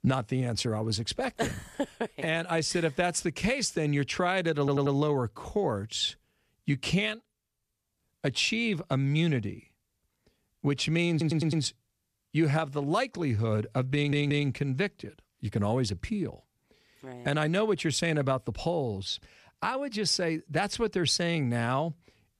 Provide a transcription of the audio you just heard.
Not the answer I was expecting. right. And I said, If that's the case, then you're tried at a lower court. You can't achieve immunity, which means you have the likelihood of being convicted. You can always appeal. Right. And I know what you're saying about the polls. I would just say that's what they're saying now.